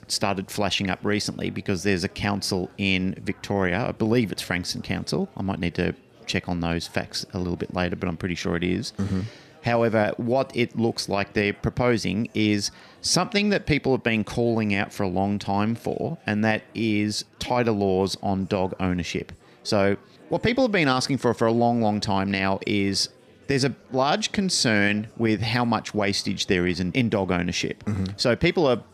started flashing up recently because there's a council in victoria, i believe it's frankston council. i might need to check on those facts a little bit later, but i'm pretty sure it is. Mm-hmm. However, what it looks like they're proposing is something that people have been calling out for a long time for, and that is tighter laws on dog ownership. So, what people have been asking for for a long, long time now is there's a large concern with how much wastage there is in, in dog ownership. Mm-hmm. So, people have